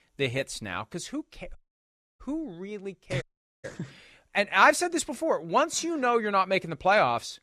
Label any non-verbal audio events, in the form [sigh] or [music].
the hits now, because who ca- who really cares? [laughs] and I've said this before, once you know you're not making the playoffs,